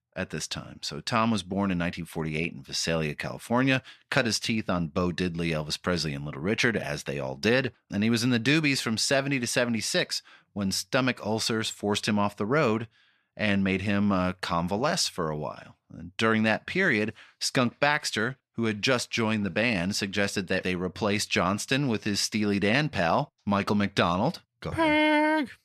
at this time. So, Tom was born in 1948 in Visalia, California, cut his teeth on Bo Diddley, Elvis Presley, and Little Richard, as they all did. And he was in the doobies from 70 to 76 when stomach ulcers forced him off the road and made him uh, convalesce for a while. And during that period, Skunk Baxter who had just joined the band suggested that they replace johnston with his steely dan pal michael mcdonald Go ahead.